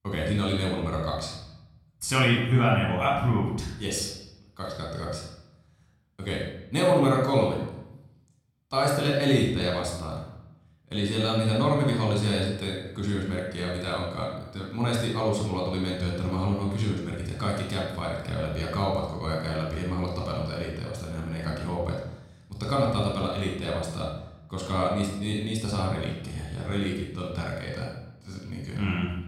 okay, siinä oli neuvo numero kaksi. Se oli hyvä neuvo. Approved. Yes. 2-2. Okei. Okay. numero kolme. Taistele eliittäjä vastaan. Eli siellä on niitä normivihollisia ja sitten kysymysmerkkiä mitä onkaan. Monesti alussa mulla tuli mentyä, että no mä haluan nuo kysymysmerkit ja kaikki campfireit käy läpi ja kaupat koko ajan käy läpi. En mä halua tapella niitä eliittejä vastaan, siinä menee kaikki HPt. Mutta kannattaa tapella eliittäjä vastaan, koska niistä saa reliikkejä ja reliikit on tärkeitä niin mm.